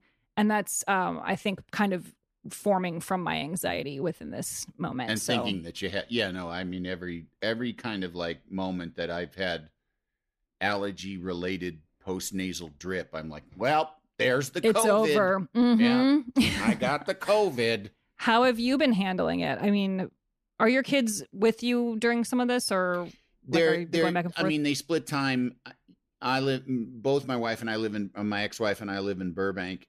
and that's um i think kind of forming from my anxiety within this moment. And so. thinking that you had yeah, no, I mean every every kind of like moment that I've had allergy related post nasal drip, I'm like, well, there's the it's COVID. It's over. Mm-hmm. Yeah. I got the COVID. How have you been handling it? I mean, are your kids with you during some of this or they like, back and forth? I mean they split time I live both my wife and I live in my ex wife and I live in Burbank,